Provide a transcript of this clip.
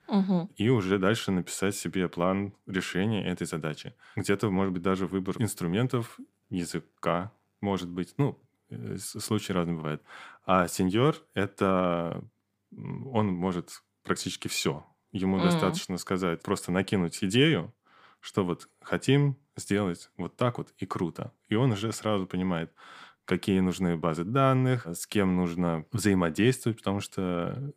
угу. и уже дальше написать себе план решения этой задачи. Где-то, может быть, даже выбор инструментов, языка, может быть. Ну, случаи разные бывают. А сеньор, это... Он может практически все. Ему угу. достаточно сказать, просто накинуть идею, что вот хотим сделать вот так вот и круто. И он уже сразу понимает, какие нужны базы данных, с кем нужно взаимодействовать, потому что